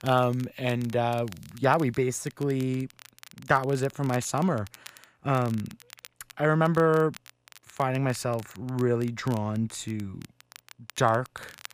um, and uh, yeah, we basically, that was it for my summer. Um, I remember finding myself really drawn to dark,